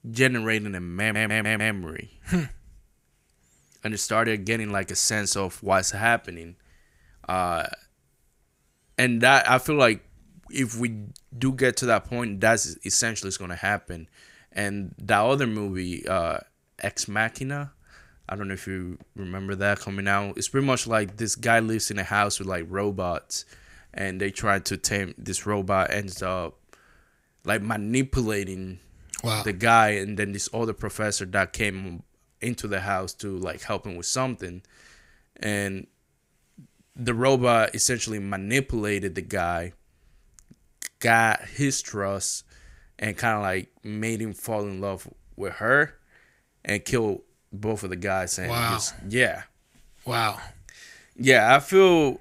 generating a memory and it started getting like a sense of what's happening uh, and that i feel like if we do get to that point that's essentially it's gonna happen and that other movie uh, ex machina I don't know if you remember that coming out. It's pretty much like this guy lives in a house with like robots and they try to tame this robot, ends up like manipulating wow. the guy. And then this other professor that came into the house to like help him with something. And the robot essentially manipulated the guy, got his trust, and kind of like made him fall in love with her and kill both of the guys saying wow. Just, yeah wow yeah i feel it,